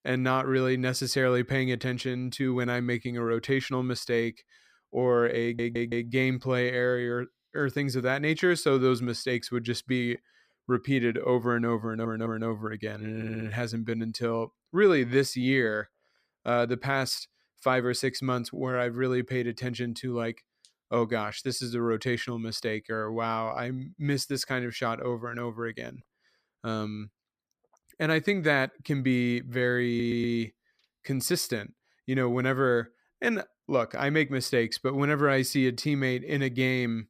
and not really necessarily paying attention to when I'm making a rotational mistake or a gameplay area or, or things of that nature so those mistakes would just be repeated over and over and over again and it hasn't been until really this year uh the past 5 or 6 months where I've really paid attention to like oh gosh this is a rotational mistake or wow I missed this kind of shot over and over again um and I think that can be very consistent you know whenever and Look, I make mistakes, but whenever I see a teammate in a game